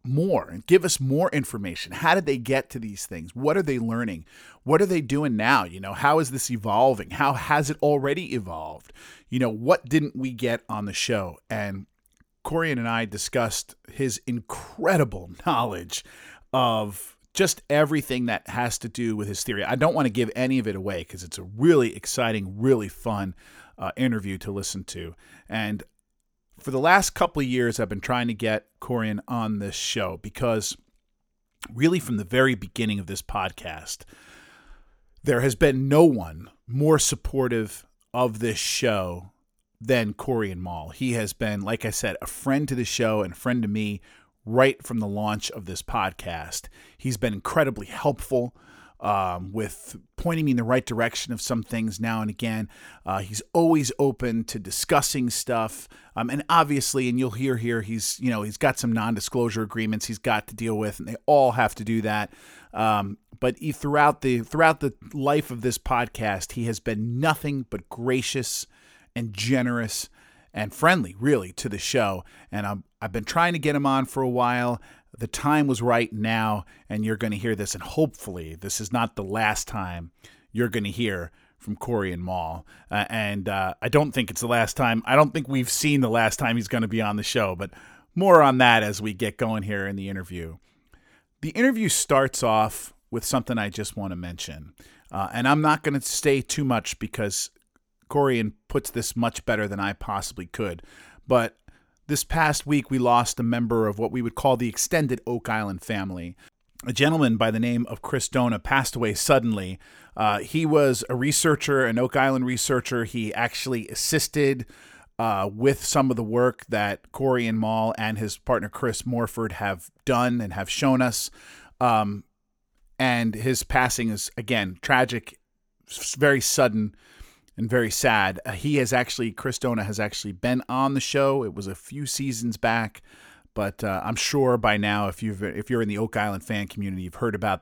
More and give us more information. How did they get to these things? What are they learning? What are they doing now? You know, how is this evolving? How has it already evolved? You know, what didn't we get on the show? And Corian and I discussed his incredible knowledge of just everything that has to do with his theory. I don't want to give any of it away because it's a really exciting, really fun uh, interview to listen to. And for the last couple of years, I've been trying to get Corian on this show because, really, from the very beginning of this podcast, there has been no one more supportive of this show than Corian Maul. He has been, like I said, a friend to the show and a friend to me right from the launch of this podcast. He's been incredibly helpful. Um, with pointing me in the right direction of some things now and again uh, he's always open to discussing stuff um, and obviously and you'll hear here he's you know he's got some non-disclosure agreements he's got to deal with and they all have to do that um, but he, throughout the throughout the life of this podcast he has been nothing but gracious and generous and friendly really to the show and I'm, i've been trying to get him on for a while the time was right now, and you're going to hear this. And hopefully, this is not the last time you're going to hear from Corey and Mall. Uh, and uh, I don't think it's the last time. I don't think we've seen the last time he's going to be on the show. But more on that as we get going here in the interview. The interview starts off with something I just want to mention, uh, and I'm not going to stay too much because Corian puts this much better than I possibly could. But this past week, we lost a member of what we would call the extended Oak Island family. A gentleman by the name of Chris Dona passed away suddenly. Uh, he was a researcher, an Oak Island researcher. He actually assisted uh, with some of the work that Corey and Mall and his partner Chris Morford have done and have shown us. Um, and his passing is again tragic, very sudden. And very sad. Uh, he has actually Chris Dona has actually been on the show. It was a few seasons back, but uh, I'm sure by now, if you've if you're in the Oak Island fan community, you've heard about